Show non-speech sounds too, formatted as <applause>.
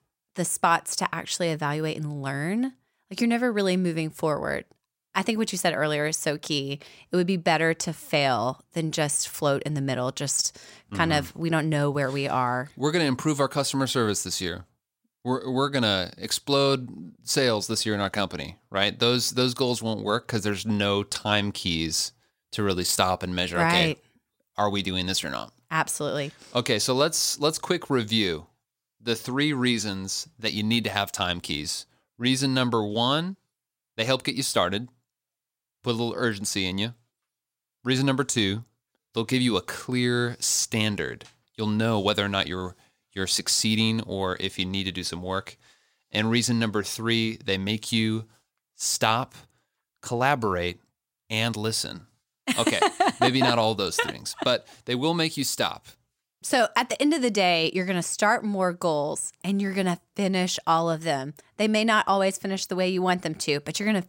the spots to actually evaluate and learn like you're never really moving forward. I think what you said earlier is so key. It would be better to fail than just float in the middle just kind mm-hmm. of we don't know where we are. We're going to improve our customer service this year. We're, we're going to explode sales this year in our company, right? Those those goals won't work cuz there's no time keys to really stop and measure right. okay. Are we doing this or not? Absolutely. Okay, so let's let's quick review the three reasons that you need to have time keys. Reason number one, they help get you started, put a little urgency in you. Reason number two, they'll give you a clear standard. You'll know whether or not you're, you're succeeding or if you need to do some work. And reason number three, they make you stop, collaborate, and listen. Okay, <laughs> maybe not all those things, but they will make you stop so at the end of the day you're going to start more goals and you're going to finish all of them they may not always finish the way you want them to but you're going to